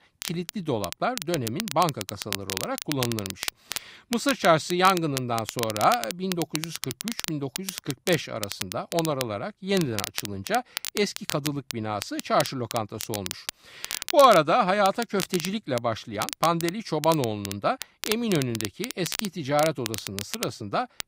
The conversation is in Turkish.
kilitli dolaplar dönemin banka kasaları olarak kullanılırmış. Mısır Çarşısı yangınından sonra 1943-1945 arasında onarılarak yeniden açılınca eski kadılık binası çarşı lokantası olmuş. Bu arada hayata köftecilikle başlayan Pandeli Çobanoğlu'nun da Eminönü'ndeki eski ticaret odasının sırasında